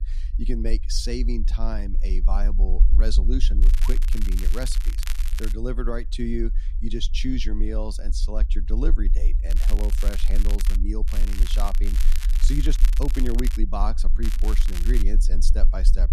You can make saving time a viable resolution with quick, convenient recipes. They're delivered right to you. You just choose your meals and select your delivery date. And HelloFresh handles the meal planning and shopping. So you just open your weekly box of pre-portioned ingredients and step-by-step